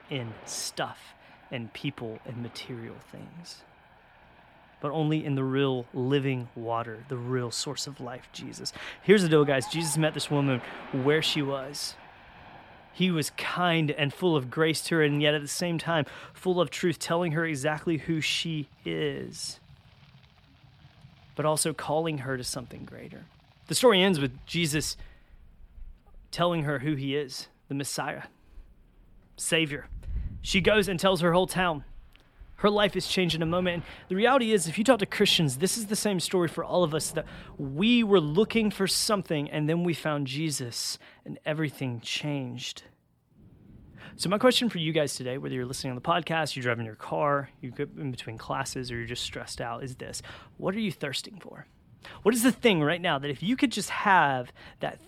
in stuff and people and material things. But only in the real living water, the real source of life, Jesus. Here's the deal, guys. Jesus met this woman where she was. He was kind and full of grace to her, and yet at the same time, full of truth, telling her exactly who she is, but also calling her to something greater. The story ends with Jesus telling her who he is, the Messiah, Savior. She goes and tells her whole town, her life is changed in a moment. And the reality is if you talk to Christians, this is the same story for all of us that we were looking for something and then we found Jesus and everything changed. So my question for you guys today whether you're listening on the podcast, you're driving your car, you're in between classes or you're just stressed out is this, what are you thirsting for? What is the thing right now that if you could just have that